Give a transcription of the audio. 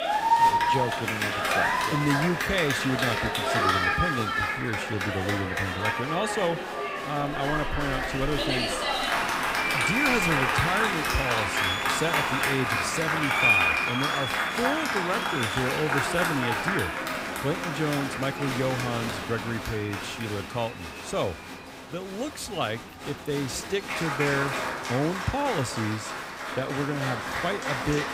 this is a joke in and of itself. Yes. In the UK, she would not be considered independent, but here she'll be the lead independent director. And also, um, I want to point out two other things. Deer has a retirement policy set at the age of 75. And there are four directors who are over 70 at Deer: Clayton Jones, Michael Johans, Gregory Page, Sheila Talton. So that looks like if they stick to their own policies, that we're going to have quite a bit